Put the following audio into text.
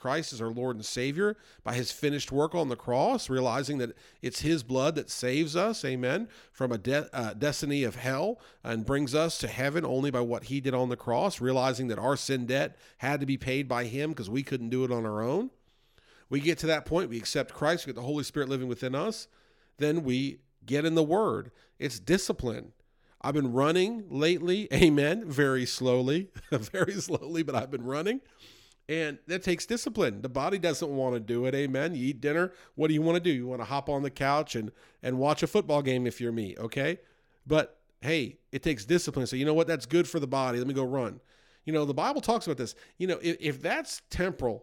as our Lord and Savior by his finished work on the cross, realizing that it's his blood that saves us, amen, from a de- uh, destiny of hell and brings us to heaven only by what he did on the cross, realizing that our sin debt had to be paid by him because we couldn't do it on our own. We get to that point, we accept Christ, we get the Holy Spirit living within us, then we get in the word. It's discipline i've been running lately amen very slowly very slowly but i've been running and that takes discipline the body doesn't want to do it amen you eat dinner what do you want to do you want to hop on the couch and and watch a football game if you're me okay but hey it takes discipline so you know what that's good for the body let me go run you know the bible talks about this you know if, if that's temporal